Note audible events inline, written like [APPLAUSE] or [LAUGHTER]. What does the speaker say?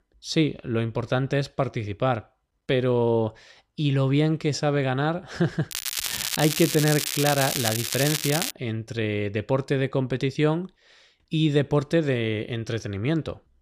Sí, lo importante es participar. Pero... ¿Y lo bien que sabe ganar? [LAUGHS] Hay que tener clara la diferencia entre deporte de competición y deporte de entretenimiento.